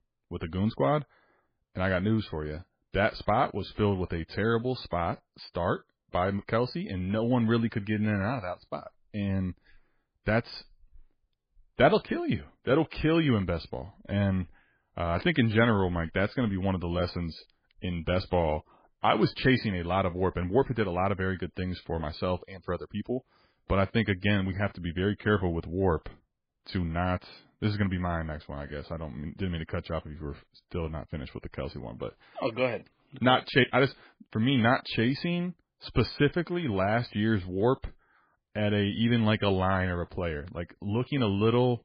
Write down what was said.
with a Goon Squad, and I got news for you. That spot was filled with a terrible spot start by McKelsey, and no one really could get in and out of that spot. And that's that'll kill you. That'll kill you in best ball. And uh, I think, in general, Mike, that's going to be one of the lessons in best ball. I was chasing a lot of warp, and warp did a lot of very good things for myself and for other people. But I think, again, we have to be very careful with warp to not this is going to be my next one I guess. I don't mean, didn't mean to cut you off if you were still not finished with the Kelsey one, but Oh, go ahead. Not chase I just for me not chasing specifically last year's warp at a even like a line or a player. Like looking a little